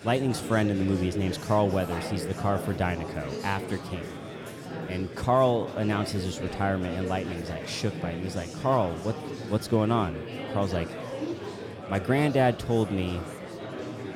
lightning's friend in the movie, his name's Carl Weathers. He's the car for Dinoco after King. And Carl announces his retirement and lightning's like shook by it. And he's like, Carl, what, what's going on? Carl's like, my granddad told me